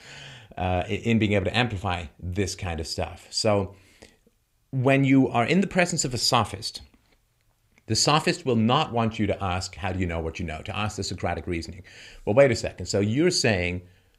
in being able to amplify this kind of stuff. So when you are in the presence of a sophist, the sophist will not want you to ask, How do you know what you know? to ask the Socratic reasoning. Well, wait a second, so you're saying